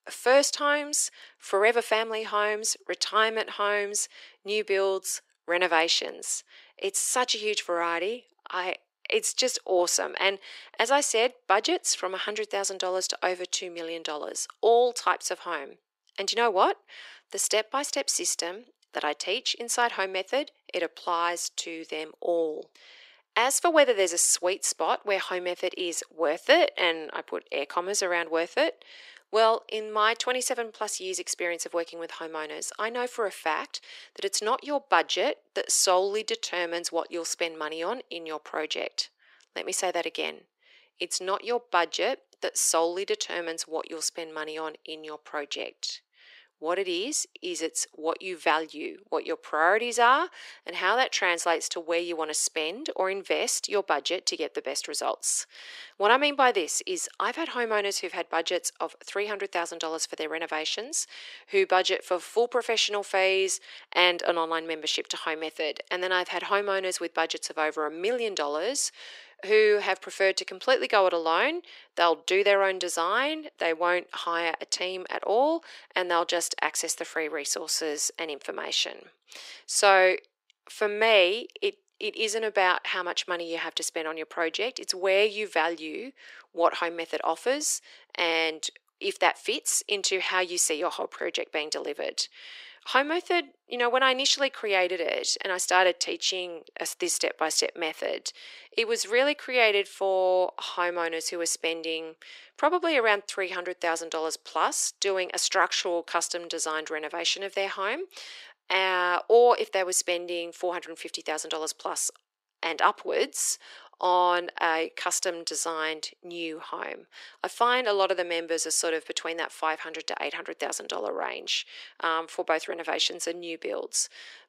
first homes forever family homes retirement homes new builds renovations it's such a huge variety i it's just awesome and as i said budgets from $100,000 to over $2 million all types of home and you know what the step by step system that i teach inside home method it applies to them all as for whether there's a sweet spot where home effort is worth it, and I put air commas around worth it, well, in my 27 plus years experience of working with homeowners, I know for a fact that it's not your budget that solely determines what you'll spend money on in your project. Let me say that again. It's not your budget that solely determines what you'll spend money on in your project what it is is it's what you value what your priorities are and how that translates to where you want to spend or invest your budget to get the best results what i mean by this is i've had homeowners who've had budgets of $300,000 for their renovations who budget for full professional phase and an online membership to home method and then i've had homeowners with budgets of over a million dollars who have preferred to completely go it alone? They'll do their own design, they won't hire a team at all, and they'll just access the free resources and information. So, for me, it, it isn't about how much money you have to spend on your project, it's where you value what Home Method offers, and if that fits into how you see your whole project being delivered. Home Method, you know, when I initially created it and I started teaching us this step by step method, it was really created for homeowners who were spending probably around $300,000 plus doing a structural custom designed renovation of their home. Uh, or if they were spending $450,000 plus and upwards, on a custom-designed new home, I find a lot of the members are sort of between that five hundred to eight hundred thousand dollars range um, for both renovations and new builds.